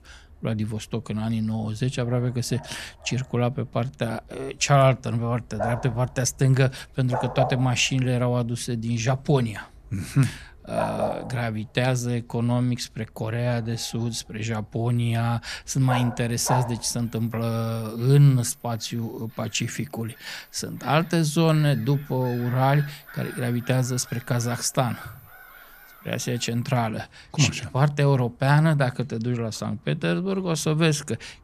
Vladivostok în anii 90 aproape că se circula pe partea cealaltă, nu pe partea dreaptă, pe partea stângă, pentru că toate mașinile erau aduse din Japonia. Mm-hmm gravitează economic spre Corea de Sud, spre Japonia, sunt mai interesați de ce se întâmplă în spațiul Pacificului. Sunt alte zone după Urali care gravitează spre Kazahstan, spre Asia Centrală. Cum așa? Și partea europeană, dacă te duci la Sankt Petersburg, o să vezi că